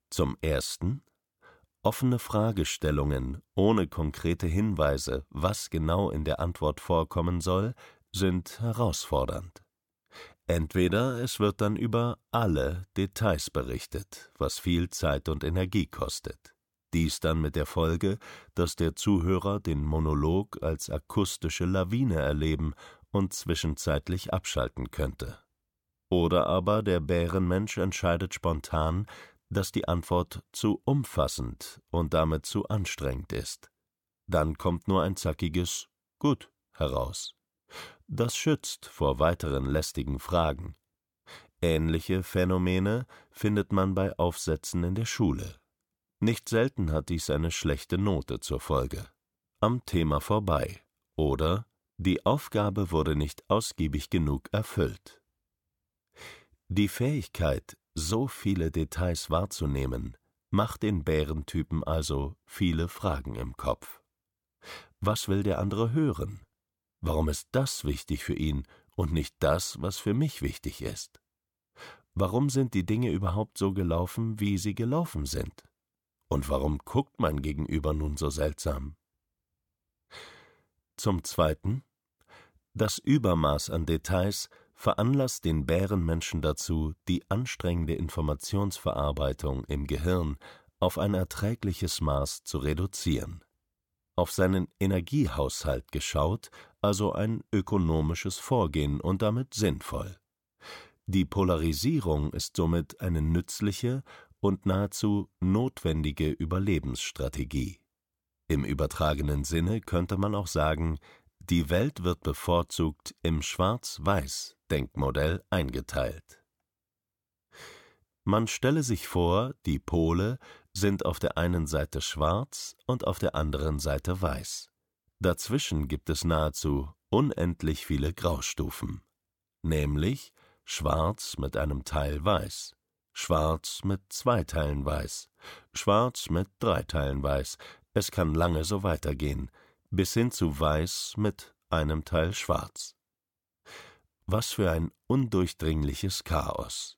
Zum ersten offene Fragestellungen ohne konkrete Hinweise, was genau in der Antwort vorkommen soll, sind herausfordernd. Entweder es wird dann über alle Details berichtet, was viel Zeit und Energie kostet dies dann mit der Folge, dass der Zuhörer den Monolog als akustische Lawine erleben, und zwischenzeitlich abschalten könnte. Oder aber der Bärenmensch entscheidet spontan, dass die Antwort zu umfassend und damit zu anstrengend ist. Dann kommt nur ein zackiges gut heraus. Das schützt vor weiteren lästigen Fragen. Ähnliche Phänomene findet man bei Aufsätzen in der Schule. Nicht selten hat dies eine schlechte Note zur Folge. Am Thema vorbei, oder die Aufgabe wurde nicht ausgiebig genug erfüllt. Die Fähigkeit, so viele Details wahrzunehmen, macht den Bärentypen also viele Fragen im Kopf. Was will der andere hören? Warum ist das wichtig für ihn und nicht das, was für mich wichtig ist? Warum sind die Dinge überhaupt so gelaufen, wie sie gelaufen sind? Und warum guckt man gegenüber nun so seltsam? Zum Zweiten. Das Übermaß an Details veranlasst den Bärenmenschen dazu, die anstrengende Informationsverarbeitung im Gehirn auf ein erträgliches Maß zu reduzieren. Auf seinen Energiehaushalt geschaut, also ein ökonomisches Vorgehen und damit sinnvoll. Die Polarisierung ist somit eine nützliche und nahezu notwendige Überlebensstrategie. Im übertragenen Sinne könnte man auch sagen, die Welt wird bevorzugt im Schwarz-Weiß-Denkmodell eingeteilt. Man stelle sich vor, die Pole sind auf der einen Seite schwarz und auf der anderen Seite weiß. Dazwischen gibt es nahezu unendlich viele Graustufen: nämlich Schwarz mit einem Teil weiß, Schwarz mit zwei Teilen weiß, Schwarz mit drei Teilen weiß. Es kann lange so weitergehen bis hin zu weiß mit einem Teil schwarz. Was für ein undurchdringliches Chaos.